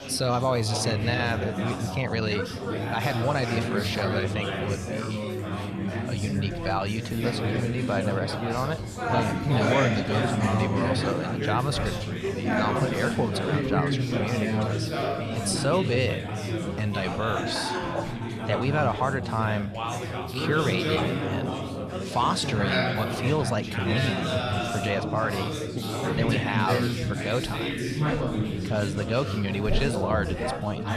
so I've always just said, "Nah, we we can't really." I had one idea for a show that I think would be a unique value to the lexicon community but i never executed on it but you know we're in the go community we're also in the javascript community and i'll put air quotes around javascript community because it's so big and diverse that we've had a harder time curating and, and fostering what feels like community for js party mm-hmm. than we have for go time because the go community which is large at this point